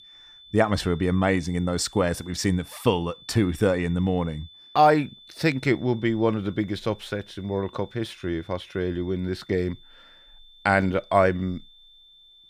the atmosphere will be amazing in those squares that we've seen that full at two thirty in the morning i think it will be one of the biggest upsets in world cup history if australia win this game. and i